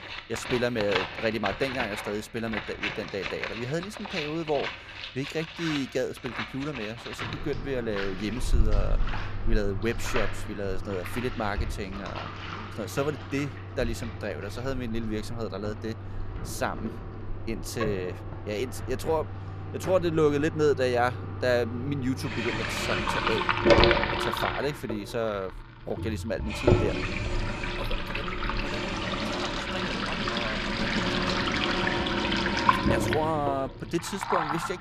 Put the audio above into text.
jeg spiller med rigtig meget dengang, og stadig spiller med i den dag i dag. Vi havde lige sådan en periode, hvor vi ikke rigtig gad at spille computer mere, så, så begyndte vi at lave hjemmesider, vi lavede webshops, vi lavede sådan noget affiliate marketing, og mm. sådan noget. så var det det, der ligesom drev det, og så havde vi en lille virksomhed, der lavede det sammen, indtil, ja, indtil, jeg, tror, jeg tror, det lukkede lidt ned, da jeg, da min YouTube begyndte at sådan tage af, eller tage fart, ikke? fordi så brugte jeg ligesom al min tid der. Mm. Og h- hvordan, hvordan tager du springet om at, at blive politibetjent? Jeg tror at på det tidspunkt, vidste jeg